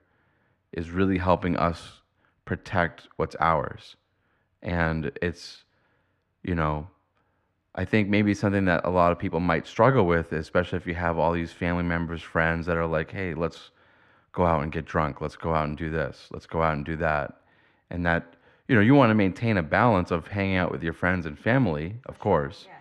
is really helping us protect what's ours and it's you know i think maybe something that a lot of people might struggle with especially if you have all these family members friends that are like hey let's go out and get drunk let's go out and do this let's go out and do that and that you know, you want to maintain a balance of hanging out with your friends and family, of course. Yes.